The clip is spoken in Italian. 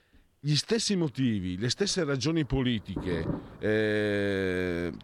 Gli stessi motivi, le stesse ragioni politiche eh,